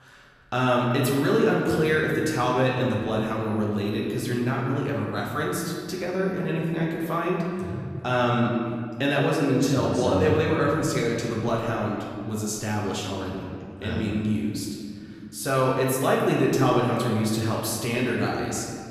um, it's really unclear if the talbot and the bloodhound were related because they're not really ever referenced together in anything i could find yeah. um, and that wasn't until so well they, they weren't referenced together until the bloodhound was established already and yeah. being used so it's likely that talbot hounds were used to help standardize